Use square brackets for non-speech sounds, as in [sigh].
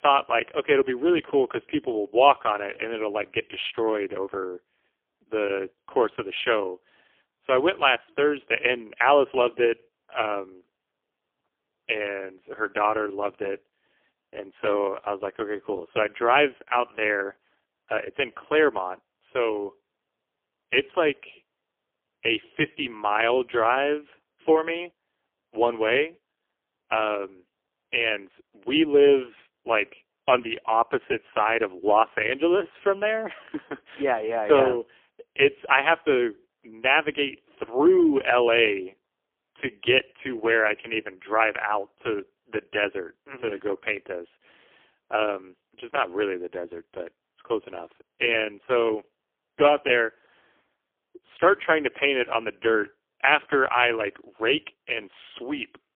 thought like okay it'll be really cool because people will walk on it and it'll like get destroyed over the course of the show so I went last Thursday and Alice loved it um and her daughter loved it and so I was like okay cool. So I drive out there. Uh, it's in Claremont. So it's like a 50 mile drive for me one way um and we live like on the opposite side of Los Angeles from there. Yeah, [laughs] yeah, yeah. So yeah. it's I have to navigate through la to get to where i can even drive out to the desert mm-hmm. to go paint this um which is not really the desert but it's close enough and so go out there start trying to paint it on the dirt after i like rake and sweep